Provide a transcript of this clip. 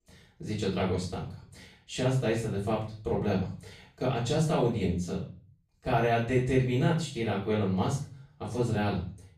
zice Dragoș Stanca. Și asta este, de fapt, problema. Că această audiență, care a determinat știrea cu Elon Musk, a fost reală.